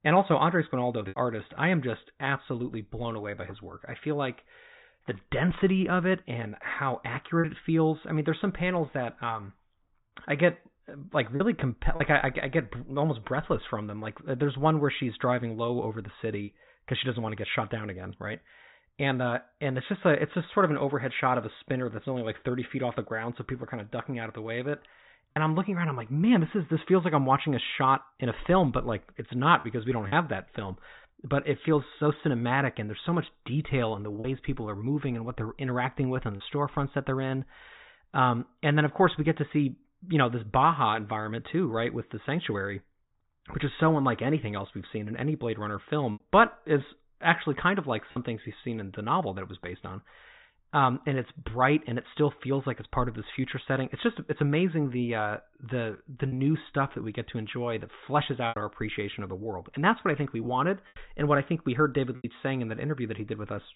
and also andre's Guinaldo, the artist i am just absolutely blown away by his work i feel like the density of it and how accurate it feels. I mean, there's some panels that um I get like really comp like I, I get almost breathless from them. Like there's one where she's driving low over the city because she doesn't want to get shot down again, right? And uh and it's just a it's just sort of an overhead shot of a spinner that's only like 30 feet off the ground. So people are kind of ducking out of the way of it. And I'm looking around, I'm like, man, this is this feels like I'm watching a shot in a film, but like it's not because we don't have that film. But it feels so cinematic, and there's so much detail in the ways people are moving and what they're interacting with, and the storefronts that they're in. Um, and then, of course, we get to see you know this Baja environment too, right, with the sanctuary, which is so unlike anything else we've seen in any Blade Runner film, but is actually kind of like some things we've seen in the novel that it was based on. Um, and it's bright and it still feels like it's part of this future setting it's just it's amazing the uh the the new stuff that we get to enjoy that fleshes out our appreciation of the world and that's what i think we wanted and what i think we heard david leitch saying in that interview that he did with us